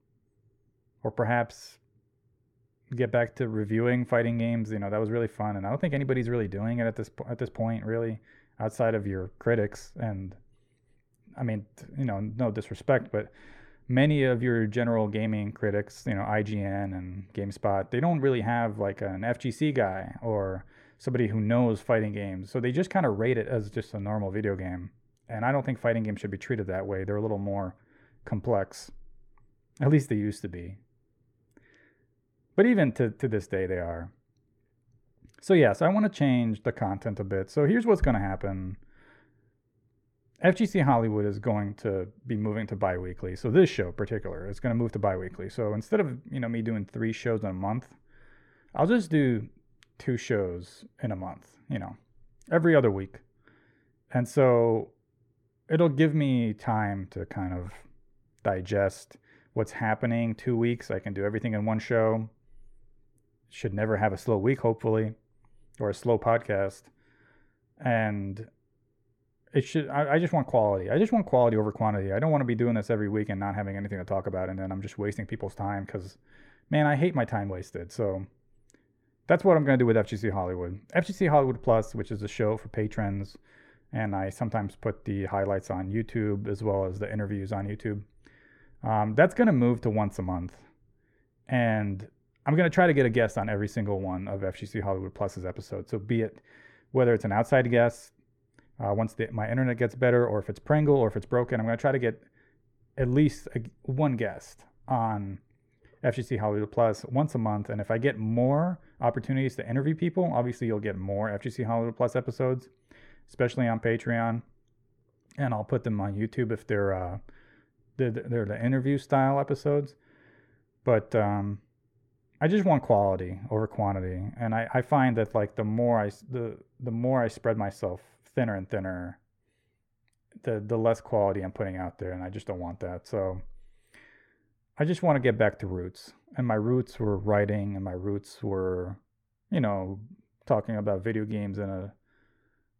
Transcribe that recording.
or perhaps get back to reviewing fighting games. You know, that was really fun and I don't think anybody's really doing it at this po- at this point really outside of your critics and I mean, you know, no disrespect, but Many of your general gaming critics, you know, IGN and GameSpot, they don't really have like an FGC guy or somebody who knows fighting games. So they just kind of rate it as just a normal video game. And I don't think fighting games should be treated that way. They're a little more complex. At least they used to be. But even to, to this day, they are. So, yes, yeah, so I want to change the content a bit. So, here's what's going to happen. FGC Hollywood is going to be moving to bi-weekly. So this show in particular is going to move to bi-weekly. So instead of, you know, me doing three shows in a month, I'll just do two shows in a month, you know, every other week. And so it'll give me time to kind of digest what's happening. Two weeks. I can do everything in one show. Should never have a slow week, hopefully, or a slow podcast. And it should. I, I just want quality. I just want quality over quantity. I don't want to be doing this every week and not having anything to talk about, and then I'm just wasting people's time. Because, man, I hate my time wasted. So, that's what I'm going to do with FGC Hollywood. FGC Hollywood Plus, which is a show for patrons, and I sometimes put the highlights on YouTube as well as the interviews on YouTube. Um, that's going to move to once a month, and I'm going to try to get a guest on every single one of FGC Hollywood Plus's episodes. So be it, whether it's an outside guest. Uh, once the, my internet gets better, or if it's Pringle, or if it's broken, I'm going to try to get at least a, one guest on FGC Hollywood Plus once a month. And if I get more opportunities to interview people, obviously you'll get more FGC Hollywood Plus episodes, especially on Patreon. And I'll put them on YouTube if they're, uh, they're, they're the interview-style episodes. But... Um, I just want quality over quantity, and I, I find that like the more I the, the more I spread myself thinner and thinner, the the less quality I'm putting out there, and I just don't want that. So I just want to get back to roots, and my roots were writing, and my roots were, you know, talking about video games in a